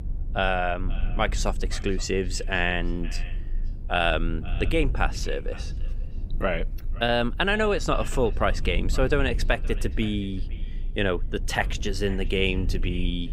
microsoft exclusives and um, the game pass service right um, and i know it's not a full price game so i don't expect it to be you know the textures in the game to be